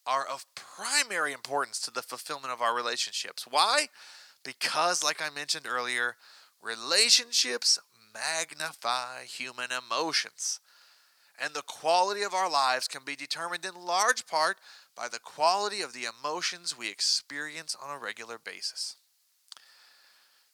are of primary importance to the fulfillment of our relationships. Why? Because like I mentioned earlier, relationships magnify human emotions, and the quality of our lives can be determined in large part by the quality of the emotions we experience on a regular basis.